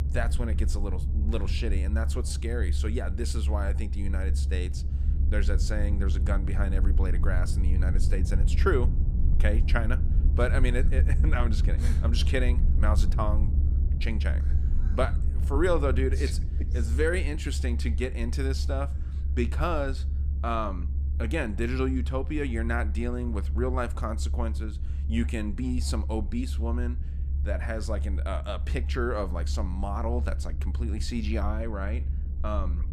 that's when it gets a little little shitty and that's what's scary so yeah this is why i think the united states there's that saying there's a gun behind every blade of grass in the united states and it's true okay china but i mean it, it, no, i'm just kidding i'm just kidding mao zetong ching chang but for real though dude it's it's very interesting to get into this stuff because um Again, digital utopia, you're not dealing with real life consequences. You can be some obese woman that has like an a, a picture of like some model that's like completely CGI, right? Um